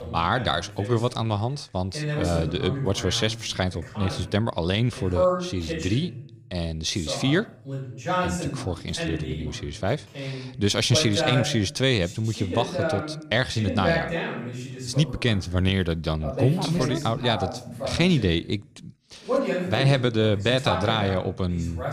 Maar daar is ook weer wat aan de hand. Want uh, de WatchOS 6 verschijnt op 19 september alleen voor de series 3 en de series 4. En natuurlijk voor geïnstalleerd op de nieuwe series 5. Dus als je een series 1 of series 2 hebt, dan moet je wachten tot ergens in het najaar. Het is niet bekend wanneer dat dan komt voor dat? die. Ja, dat, geen idee. Ik, wij hebben de beta draaien op een